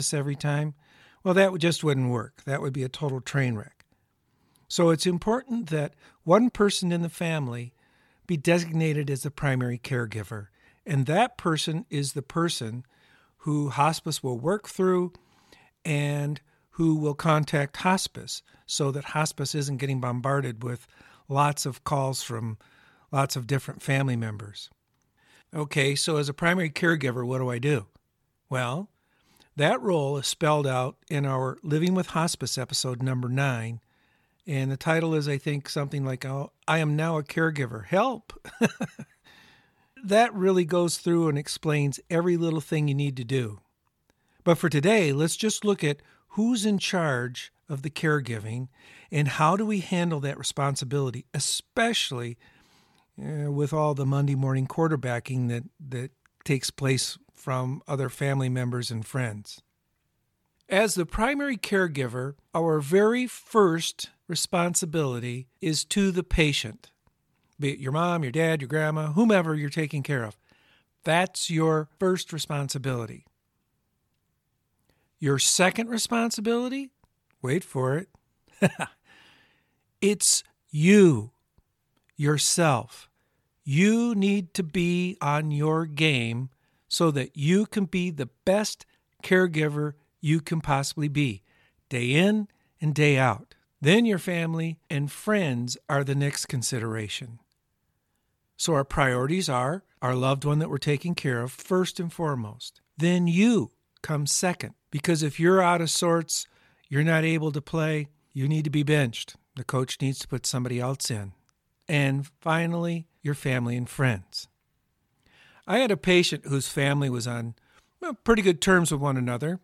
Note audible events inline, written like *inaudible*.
every time well that just wouldn't work that would be a total train wreck so, it's important that one person in the family be designated as the primary caregiver. And that person is the person who hospice will work through and who will contact hospice so that hospice isn't getting bombarded with lots of calls from lots of different family members. Okay, so as a primary caregiver, what do I do? Well, that role is spelled out in our Living with Hospice episode number nine and the title is i think something like oh i am now a caregiver help *laughs* that really goes through and explains every little thing you need to do but for today let's just look at who's in charge of the caregiving and how do we handle that responsibility especially with all the monday morning quarterbacking that, that takes place from other family members and friends as the primary caregiver, our very first responsibility is to the patient, be it your mom, your dad, your grandma, whomever you're taking care of. That's your first responsibility. Your second responsibility, wait for it, *laughs* it's you, yourself. You need to be on your game so that you can be the best caregiver. You can possibly be day in and day out. Then your family and friends are the next consideration. So, our priorities are our loved one that we're taking care of first and foremost. Then you come second because if you're out of sorts, you're not able to play, you need to be benched. The coach needs to put somebody else in. And finally, your family and friends. I had a patient whose family was on well, pretty good terms with one another.